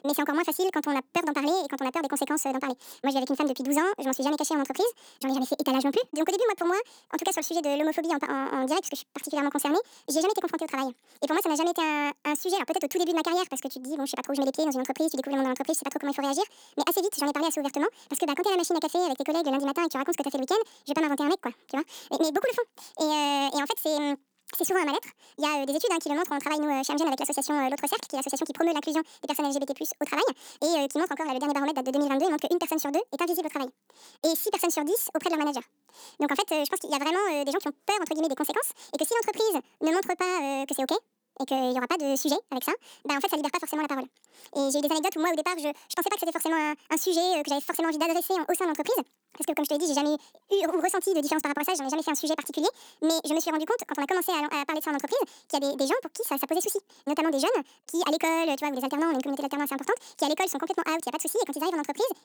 mais c'est encore moins facile quand on a peur d'en parler et quand on a peur des conséquences euh, d'en parler. Moi je vis avec une femme depuis 12 ans, je m'en suis jamais caché en entreprise, j'en ai jamais fait étalage non plus donc au début moi pour moi en tout cas sur le sujet de l'homophobie en, en, en direct puisque je suis particulièrement concernée, j'y ai jamais été confrontée au travail. Et pour moi, ça n'a jamais été un, un sujet. Alors, peut-être au tout début de ma carrière, parce que tu te dis, bon, je ne sais pas trop où je mets les pieds dans une entreprise, tu découvres le monde dans l'entreprise, je sais pas trop comment il faut réagir. Mais assez vite, j'en ai parlé assez ouvertement. Parce que bah, quand tu es à la machine à café avec tes collègues le lundi matin et que tu racontes ce que tu as fait le week-end, je ne vais pas m'inventer un mec, quoi. Tu vois? Et, mais beaucoup le font. Et, euh, et en fait, c'est. C'est souvent un mal-être. Il y a euh, des études hein, qui le montrent. On travaille nous chez Amgen avec l'association euh, L'autre cercle, qui est l'association qui promeut l'inclusion des personnes LGBT+ au travail, et euh, qui montre encore là le dernier baromètre date de 2022. Il montre que une personne sur deux est invisible au travail et six personnes sur dix auprès de leur manager. Donc en fait, euh, je pense qu'il y a vraiment euh, des gens qui ont peur entre guillemets des conséquences et que si l'entreprise ne montre pas euh, que c'est ok et qu'il n'y aura pas de sujet avec ça, ben en fait, ça libère pas forcément la parole. Et j'ai eu des anecdotes où, moi, au départ, je ne pensais pas que c'était forcément un, un sujet que j'avais forcément envie d'adresser en, au sein de l'entreprise. Parce que, comme je te l'ai dit, j'ai jamais eu, eu ou ressenti de différence par rapport à ça. Je n'en ai jamais fait un sujet particulier. Mais je me suis rendu compte, quand on a commencé à, aller, à parler de ça en entreprise, qu'il y a des, des gens pour qui ça, ça posait souci. Notamment des jeunes qui, à l'école, tu vois, ou des alternants, on a une communauté d'alternants assez importante, qui, à l'école, sont complètement out, il n'y a pas de souci, et quand ils arrivent en entreprise,